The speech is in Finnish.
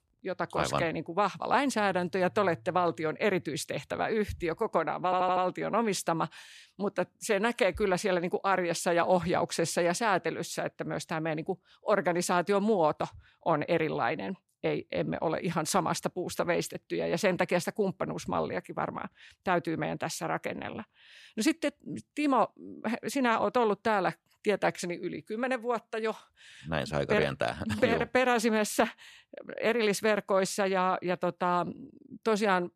jota koskee niin kuin vahva lainsäädäntö, ja te olette valtion erityistehtävä yhtiö, kokonaan valtion omistama, mutta se näkee kyllä siellä niin kuin arjessa ja ohjauksessa ja säätelyssä, että myös tämä meidän niin kuin organisaation muoto on erilainen. ei Emme ole ihan samasta puusta veistettyjä, ja sen takia sitä kumppanuusmalliakin varmaan täytyy meidän tässä rakennella. No sitten Timo, sinä olet ollut täällä tietääkseni yli kymmenen vuotta jo Näin sai per, per, per, peräsimessä erillisverkoissa ja, ja tota, tosiaan